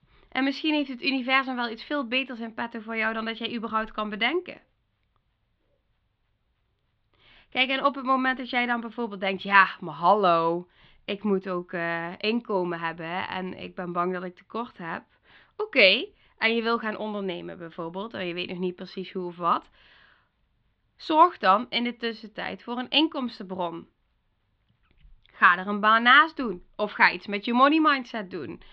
En misschien heeft het universum wel iets veel beters in petto voor jou dan dat jij überhaupt kan bedenken. Kijk, en op het moment dat jij dan bijvoorbeeld denkt: Ja, maar hallo. Ik moet ook uh, inkomen hebben. En ik ben bang dat ik tekort heb. Oké, okay. en je wil gaan ondernemen bijvoorbeeld. En je weet nog niet precies hoe of wat. Zorg dan in de tussentijd voor een inkomstenbron. Ga er een baan naast doen. Of ga iets met je money mindset doen.